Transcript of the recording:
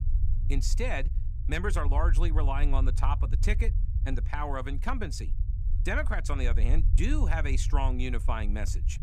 Instead, members are largely relying on the top of the ticket and the power of incumbency. Democrats, on the other hand, do have a strong unifying message.